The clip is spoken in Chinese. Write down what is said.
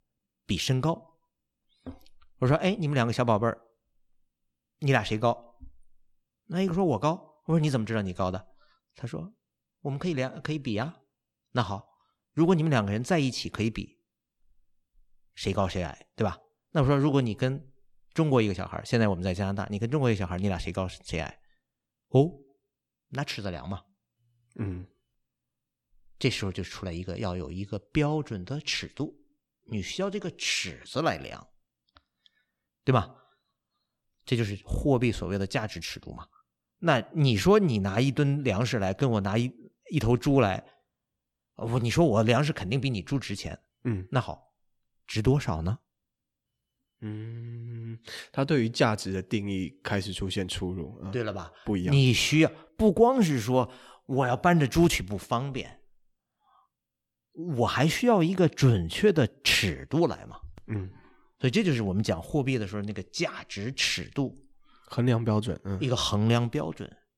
比身高。我说：“哎，你们两个小宝贝儿，你俩谁高？”那一个说我高。我说：“你怎么知道你高的？”他说：“我们可以两，可以比呀、啊。”那好，如果你们两个人在一起可以比谁高谁矮，对吧？那我说，如果你跟中国一个小孩现在我们在加拿大。你跟中国一个小孩你俩谁高谁矮？哦，拿尺子量嘛。嗯，这时候就出来一个，要有一个标准的尺度，你需要这个尺子来量，对吧？这就是货币所谓的价值尺度嘛。那你说你拿一吨粮食来跟我拿一一头猪来，我你说我粮食肯定比你猪值钱。嗯，那好，值多少呢？嗯，他对于价值的定义开始出现出入，嗯、对了吧？不一样。你需要不光是说我要搬着猪去不方便、嗯，我还需要一个准确的尺度来嘛。嗯，所以这就是我们讲货币的时候那个价值尺度、衡量标准，嗯，一个衡量标准、嗯